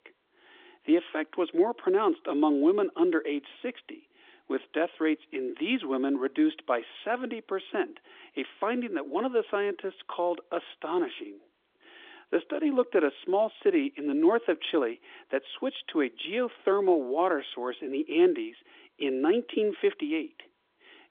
The effect was more pronounced among women under age 60. With death rates in these women reduced by 70%, a finding that one of the scientists called astonishing. The study looked at a small city in the north of Chile that switched to a geothermal water source in the Andes in 1958.